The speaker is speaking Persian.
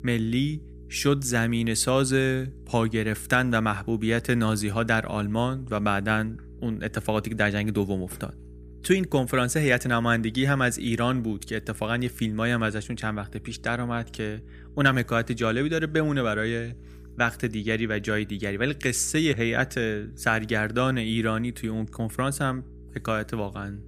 ملی شد زمین ساز پا گرفتن و محبوبیت نازی ها در آلمان و بعدا اون اتفاقاتی که در جنگ دوم افتاد تو این کنفرانس هیئت نمایندگی هم از ایران بود که اتفاقا یه فیلم های هم ازشون چند وقت پیش درآمد که اونم حکایت جالبی داره بمونه برای وقت دیگری و جای دیگری ولی قصه هیئت سرگردان ایرانی توی اون کنفرانس هم حکایت واقعا